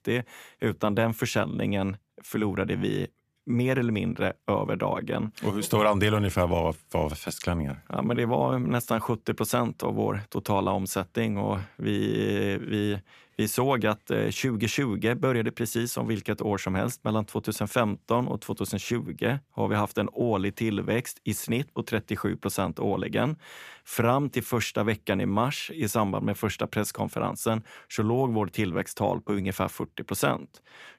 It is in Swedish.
Utan den försäljningen förlorade vi mer eller mindre över dagen. Och Hur stor andel ungefär var, var festklänningar? Ja, men det var nästan 70 procent av vår totala omsättning. Och vi, vi, vi såg att 2020 började precis som vilket år som helst. Mellan 2015 och 2020 har vi haft en årlig tillväxt i snitt på 37 procent årligen. Fram till första veckan i mars i samband med första presskonferensen så låg vår tillväxttal på ungefär 40 procent.